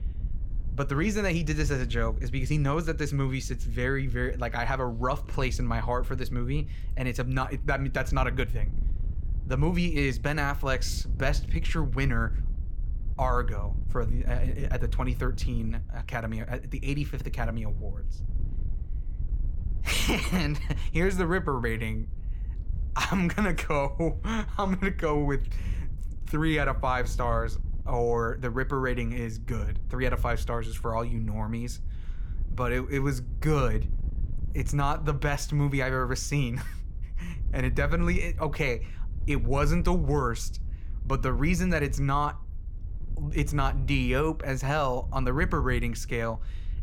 But the reason that he did this as a joke is because he knows that this movie sits very very like I have a rough place in my heart for this movie and it's a, not that, that's not a good thing. The movie is Ben Affleck's best picture winner Argo for the at the 2013 Academy at the 85th Academy Awards. and here's the ripper rating. I'm going to go I'm going to go with 3 out of 5 stars. Or the ripper rating is good. Three out of five stars is for all you normies. But it, it was good. It's not the best movie I've ever seen. and it definitely okay, it wasn't the worst, but the reason that it's not it's not Diope as hell on the ripper rating scale